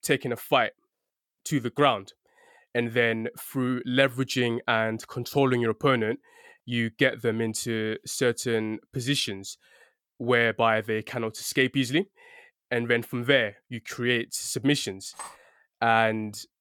taking a fight to the ground. And then through leveraging and controlling your opponent, you get them into certain positions whereby they cannot escape easily. And then from there, you create submissions. And